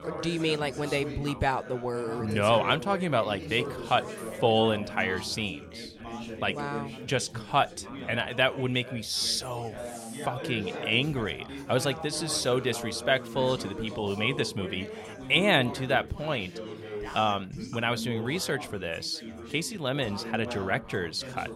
you mean like when they bleep out the words? No, I'm talking about like they cut full entire scenes, like wow, just cut, and I, that would make me so fucking angry. I was like, this is so disrespectful to the people who made this movie, and to that point, um, when I was doing research for this. Casey Lemons had a director's cut